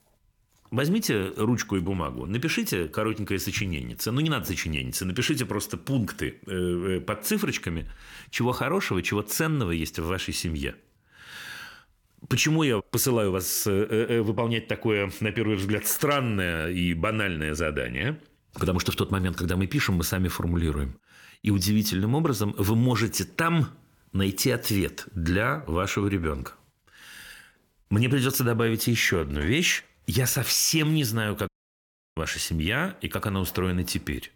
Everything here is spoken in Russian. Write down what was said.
Возьмите ручку и бумагу, напишите коротенькое сочиненница, Ну, не надо сочинение, напишите просто пункты под цифрочками, чего хорошего, чего ценного есть в вашей семье. Почему я посылаю вас выполнять такое, на первый взгляд, странное и банальное задание? Потому что в тот момент, когда мы пишем, мы сами формулируем. И удивительным образом вы можете там найти ответ для вашего ребенка. Мне придется добавить еще одну вещь. Я совсем не знаю, как ваша семья и как она устроена